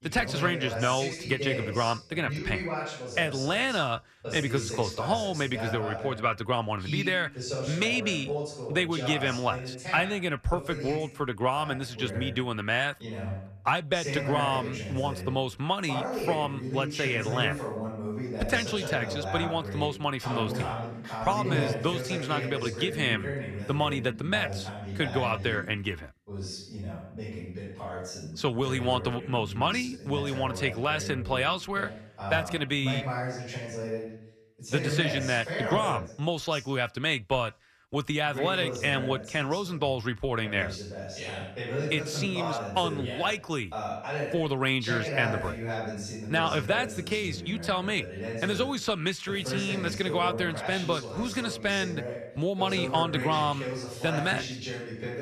the Texas Rangers know to get Jacob DeGrom, they're going to have to pay him. Atlanta, maybe because it's close to home, maybe because there were reports about DeGrom wanting to be there, maybe they would give him less. I think in a perfect world for DeGrom, and this is just me doing the math, I bet DeGrom wants the most money from, let's say, Atlanta, potentially Texas, but he wants the most money from those teams. Problem is, those teams are not going to be able to give him the money that the Mets could go out there and give him. So, will he want the most money? Will he want to take less and play elsewhere? That's going to be the decision that DeGrom most likely will have to make. But with the athletic and what Ken Rosenthal is reporting there. It seems unlikely for the Rangers and the Braves. Now, if that's the case, you tell me. And there's always some mystery team that's going to go out there and spend. But who's going to spend more money on DeGrom than the Mets?